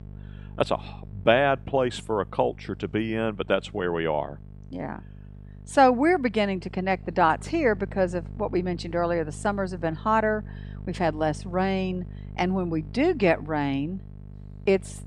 a bad place for a culture to be in, but that's where we are. Yeah. So we're beginning to connect the dots here because of what we mentioned earlier. The summers have been hotter. We've had less rain, and when we do get rain, it's